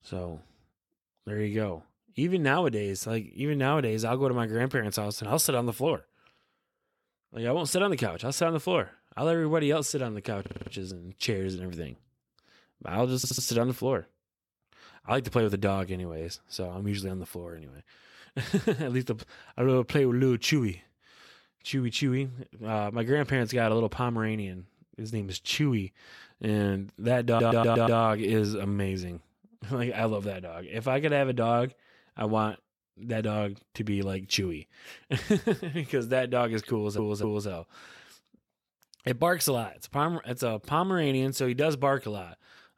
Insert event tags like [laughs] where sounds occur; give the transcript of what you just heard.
So, there you go. Even nowadays, like even nowadays, I'll go to my grandparents' house and I'll sit on the floor. Like I won't sit on the couch. I'll sit on the floor. I'll let everybody else sit on the couches and chairs and everything. But I'll just sit on the floor. I like to play with the dog, anyways. So I'm usually on the floor, anyway. [laughs] at least a, a i'll play with lu chewy chewy chewy uh, my grandparents got a little pomeranian his name is chewy and that dog is amazing Like i love that dog if i could have a dog i want that dog to be like chewy [laughs] [laughs] because that dog is cool as so. hell it barks a lot it's a, it's a pomeranian so he does bark a lot